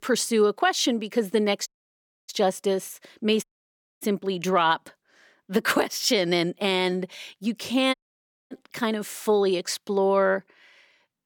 pursue a question because the next justice may simply drop the question and and you can't kind of fully explore